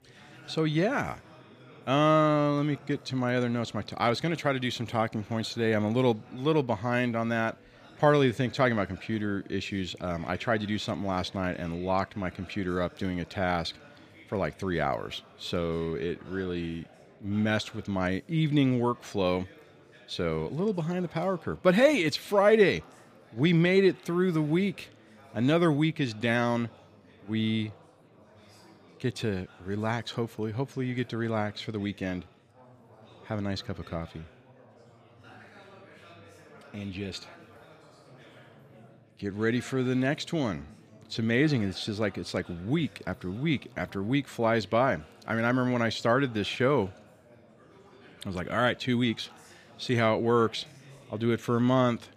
so yeah. Uh, let me get to my other notes. My t- I was going to try to do some talking points today. I'm a little little behind on that. Partly the thing talking about computer issues. Um, I tried to do something last night and locked my computer up doing a task for like three hours. So it really messed with my evening workflow. So, a little behind the power curve. But hey, it's Friday. We made it through the week. Another week is down. We get to relax, hopefully. Hopefully you get to relax for the weekend. Have a nice cup of coffee. And just get ready for the next one. It's amazing. It's just like it's like week after week after week flies by. I mean, I remember when I started this show, I was like, "All right, two weeks. See how it works. I'll do it for a month.